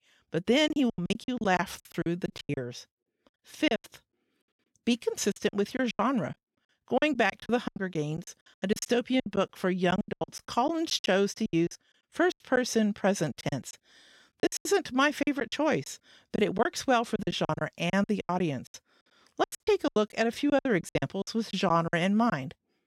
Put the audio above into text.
but then he will make you laugh through the tears fifth be consistent with your genre. Going back to The Hunger Games, a dystopian book for young adults, Collins chose to use first-person present tense. This isn't my favorite choice, but it works well for the genre and the audience. Let's take a look at a few other examples with genre in mind.